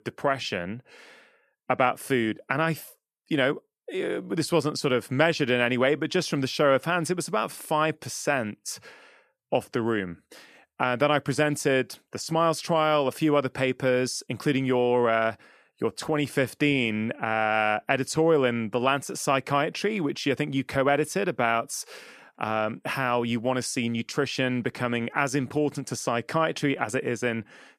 depression?" About food, and I, you know, this wasn't sort of measured in any way, but just from the show of hands, it was about five percent of the room. And uh, then I presented the Smiles trial, a few other papers, including your uh, your 2015 uh, editorial in the Lancet Psychiatry, which I think you co-edited about um, how you want to see nutrition becoming as important to psychiatry as it is in.